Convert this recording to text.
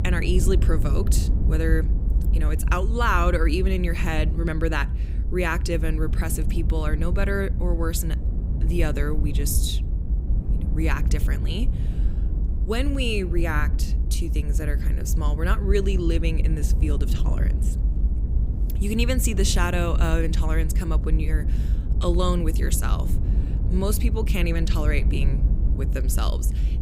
and are easily provoked, whether you know it's out loud or even in your head, remember that reactive and repressive people are no better or worse than the other. We just you know, react differently. When we react to things that are kind of small, we're not really living in this field of tolerance. You can even see the shadow of intolerance come up when you're alone with yourself. Most people can't even tolerate being with themselves.